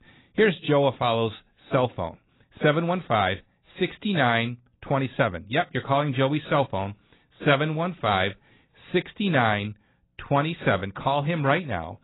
Here's Joe follows cell phone. 715-6927. Yep, you're calling Joey's cell phone. 715-6927 call him right now